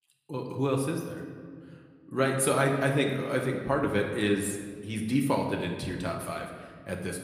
Well, who else is there? Right. So I, I think I think part of it is he's defaulted into your top five at this